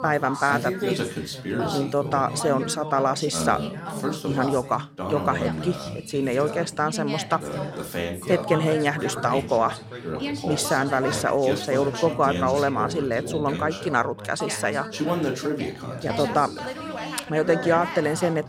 päivän päätät, niin, niin tota, se on satalasissa ihan joka, joka hetki. Et siinä ei oikeastaan semmoista hetken hengähdystaukoa missään välissä ole. se joudut koko aika olemaan silleen, että sulla on kaikki narut käsissä ja ja tota, mä jotenkin ajattelen sen,